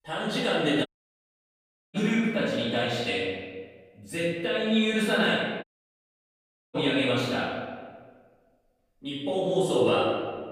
短時間で騙グループたちに対して絶対に許さないとみ上げました。日本放送は